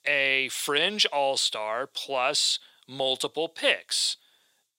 a fringe all-star plus multiple picks